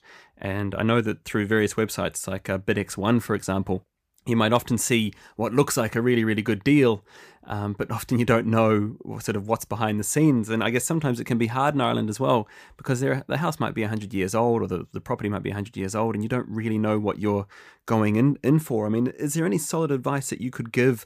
And I know that through various websites like uh, BidX One, for example. You might often see what looks like a really, really good deal, um, but often you don't know sort of what's behind the scenes. And I guess sometimes it can be hard in Ireland as well because the house might be 100 years old or the, the property might be 100 years old and you don't really know what you're going in, in for. I mean, is there any solid advice that you could give